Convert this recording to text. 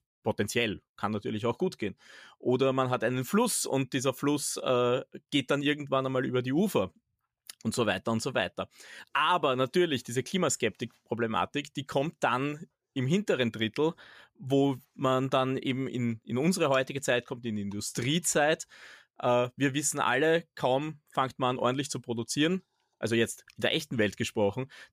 Potenziell, kann natürlich auch gut gehen. Oder man hat einen Fluss und dieser Fluss äh, geht dann irgendwann einmal über die Ufer und so weiter und so weiter. Aber natürlich, diese Klimaskeptik-Problematik, die kommt dann im hinteren Drittel, wo man dann eben in, in unsere heutige Zeit kommt, in die Industriezeit. Äh, wir wissen alle, kaum fängt man an, ordentlich zu produzieren. Also jetzt in der echten Welt gesprochen,